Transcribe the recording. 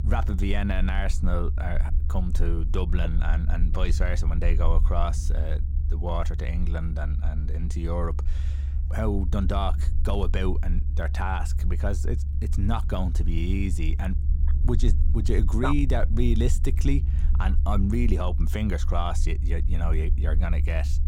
Rapid Vienna and Arsenal uh, come to Dublin and, and vice versa when they go across uh, the water to England and, and into Europe. How Dundalk go about and their task because it's it's not going to be easy. And would you would you agree no. that realistically? And I'm really hoping, fingers crossed, you you, you know you are gonna get